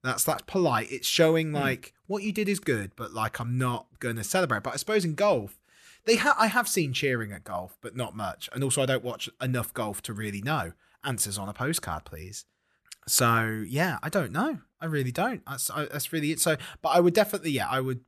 That's that's polite. It's showing like mm. what you did is good, but like I'm not going to celebrate. But I suppose in golf, they ha- I have seen cheering at golf, but not much. And also I don't watch enough golf to really know. Answers on a postcard, please. So yeah, I don't know. I really don't. That's I, that's really it. So, but I would definitely yeah I would